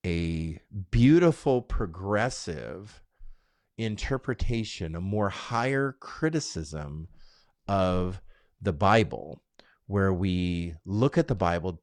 a beautiful progressive interpretation, a more higher criticism of the Bible. Where we look at the Bible